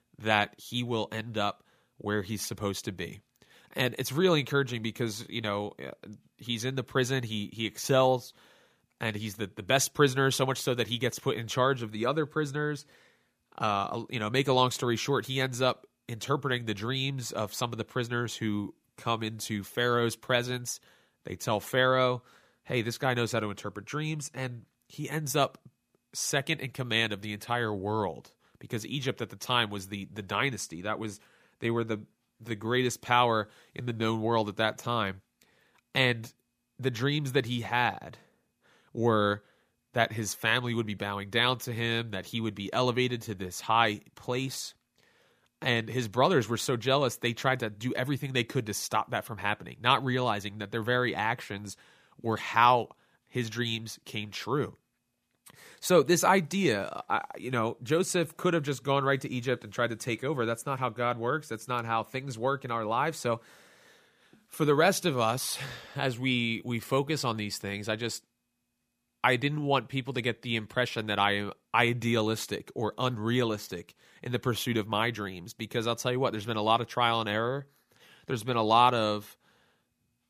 that he will end up where he's supposed to be, and it's really encouraging because you know he's in the prison, he he excels. And he's the, the best prisoner, so much so that he gets put in charge of the other prisoners. Uh, you know, make a long story short, he ends up interpreting the dreams of some of the prisoners who come into Pharaoh's presence. They tell Pharaoh, hey, this guy knows how to interpret dreams, and he ends up second in command of the entire world. Because Egypt at the time was the the dynasty. That was they were the, the greatest power in the known world at that time. And the dreams that he had were that his family would be bowing down to him that he would be elevated to this high place and his brothers were so jealous they tried to do everything they could to stop that from happening not realizing that their very actions were how his dreams came true so this idea you know Joseph could have just gone right to Egypt and tried to take over that's not how god works that's not how things work in our lives so for the rest of us as we we focus on these things i just I didn't want people to get the impression that I am idealistic or unrealistic in the pursuit of my dreams because I'll tell you what, there's been a lot of trial and error. There's been a lot of